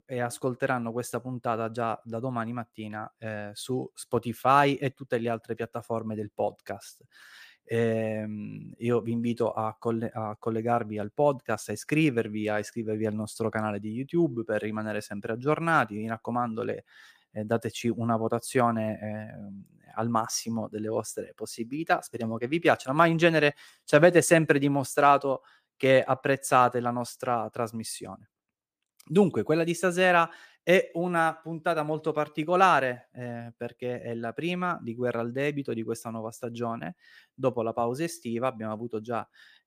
e ascolteranno questa puntata già da domani mattina eh, su Spotify e tutte le altre piattaforme del podcast, e, io vi invito a, colle- a collegarvi al podcast, a iscrivervi, a iscrivervi al nostro canale di YouTube per rimanere sempre aggiornati. Mi raccomando, eh, dateci una votazione eh, al massimo delle vostre possibilità. Speriamo che vi piacciono, ma in genere ci avete sempre dimostrato che Apprezzate la nostra trasmissione, dunque. Quella di stasera è una puntata molto particolare eh, perché è la prima di guerra al debito di questa nuova stagione. Dopo la pausa estiva, abbiamo avuto già